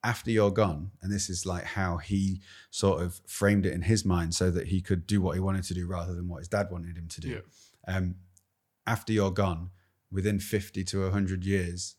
after you're gone, and this is like how he sort of framed it in his mind so that he could do what he wanted to do rather than what his dad wanted him to do. Yeah. Um, after you're gone. Within 50 to 100 years,